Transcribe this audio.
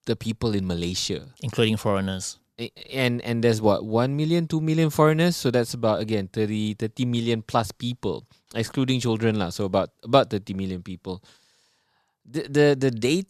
the people in malaysia including foreigners and and there's what? 1 million 2 million foreigners so that's about again 30 30 million plus people excluding children now so about about 30 million people the the, the